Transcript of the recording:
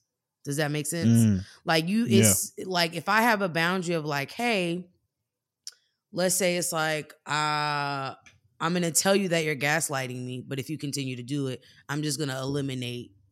Does that make sense? Mm. Like you it's yeah. like if I have a boundary of like, hey, let's say it's like, uh I'm going to tell you that you're gaslighting me, but if you continue to do it, I'm just going to eliminate